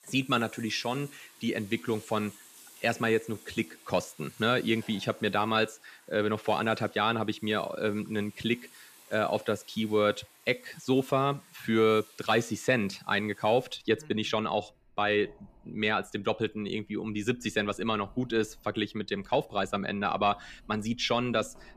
Sieht man natürlich schon die Entwicklung von erstmal jetzt nur Klickkosten, ne? Irgendwie ich habe mir damals äh, noch vor anderthalb Jahren habe ich mir ähm, einen Klick äh, auf das Keyword Ecksofa für 30 Cent eingekauft. Jetzt bin ich schon auch bei mehr als dem Doppelten irgendwie um die 70 Cent, was immer noch gut ist, verglichen mit dem Kaufpreis am Ende. Aber man sieht schon, dass,